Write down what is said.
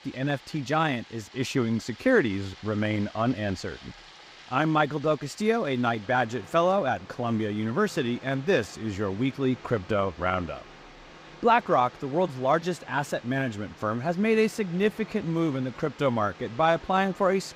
the NFT giant is issuing securities remain unanswered. I'm Michael Del Castillo, a Knight Badgett Fellow at Columbia University, and this is your weekly crypto roundup. BlackRock, the world's largest asset management firm, has made a significant move in the crypto market by applying for a